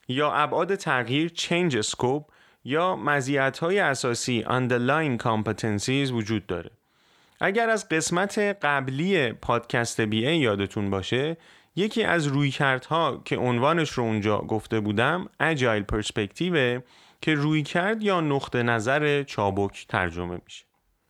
یا ابعاد تغییر چینج اسکوپ یا مزیت های اساسی underlying competencies وجود داره اگر از قسمت قبلی پادکست بی این یادتون باشه یکی از روی ها که عنوانش رو اونجا گفته بودم اجایل پرسپکتیو که روی کرد یا نقطه نظر چابک ترجمه میشه